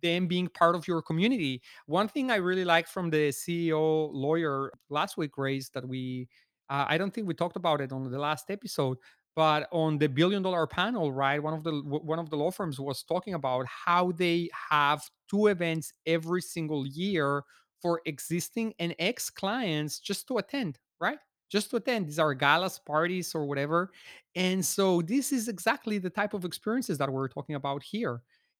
them being part of your community. One thing I really like from the CEO lawyer last week, Grace, that we uh, I don't think we talked about it on the last episode but on the billion dollar panel right one of the one of the law firms was talking about how they have two events every single year for existing and ex clients just to attend right just to attend these are galas parties or whatever and so this is exactly the type of experiences that we're talking about here